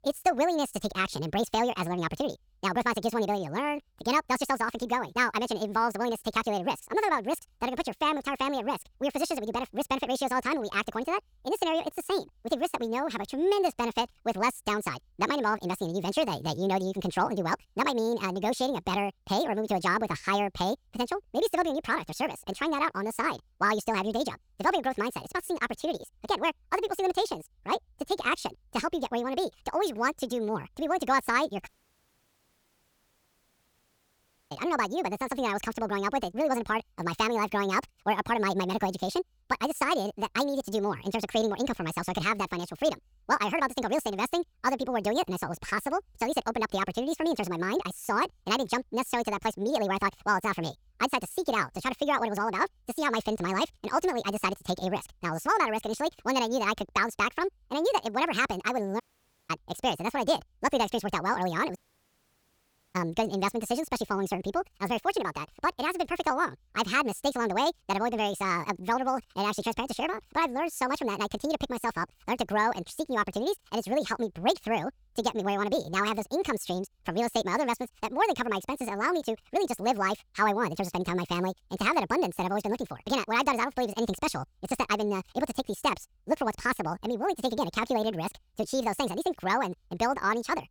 it's the willingness to take action embrace failure as a learning opportunity now a growth mindset gives one the ability to learn get up dust yourselves off and keep going now i mentioned it involves the willingness to take calculated risks i'm not talking about risks that are going to put your family, entire family at risk we are physicians and we do risk benefit ratios all the time and we act according to that in this scenario it's the same we take risks that we know have a tremendous benefit with less downside that might involve investing in a new venture that, that you know that you can control and do well that might mean uh, negotiating a better pay or moving to a job with a higher pay potential Maybe it's developing a new product or service and trying that out on the side while you still have your day job. Developing a growth mindset. It's about seeing opportunities, again, where other people see limitations, right? To take action, to help you get where you want to be, to always want to do more, to be willing to go outside your comfort estate. I don't know about you, but that's not something that I was comfortable growing up with. It really wasn't a part of my family life growing up. Or a part of my, my medical education. But I decided that I needed to do more in terms of creating more income for myself so I could have that financial freedom. Well, I heard about this thing called real estate investing. Other people were doing it and I saw it was possible. So at least it opened up the opportunities for me in terms of my mind. I saw it and I didn't jump necessarily to that place immediately where I thought, well, it's not for me. I decided to seek it out to try to figure out what it was all about to see how it might fit into my life. And ultimately, I decided to take a risk. Now it was a small amount of risk initially, one that I knew that I could bounce back from. And I knew that if whatever happened, I would learn that experience. And that's what I did. Luckily that experience worked out well early on. It was um, good investment decisions, especially following certain people. I was very fortunate about that, but it hasn't been perfect all along. I've had mistakes along the way that have always been very uh, vulnerable and actually transparent to share about, but I've learned so much from that. And I continue to pick myself up Learn to grow and seek new opportunities. And it's really helped me break through to get me where I want to be. Now I have those income streams from real estate, my other investments that more than cover my expenses and allow me to really just live life how I want in terms of spending time with my family and to have that abundance that I've always been looking for. Again, what I've done is I don't believe is anything special. It's just that I've been uh, able to take these steps, look for what's possible, and be willing to take, again, a calculated risk to achieve those things. And these things grow and and build on each other.